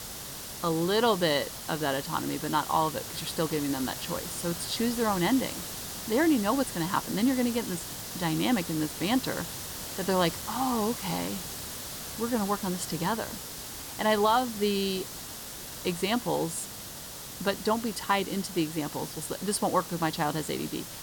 a little bit of that autonomy, but not all of it because you're still giving them that choice. So it's choose their own ending. They already know what's going to happen. Then you're going to get in this dynamic and this banter that they're like, "Oh, okay, we're going to work on this together." And I love the examples. But don't be tied into the examples. We'll say, this won't work if my child has ADD.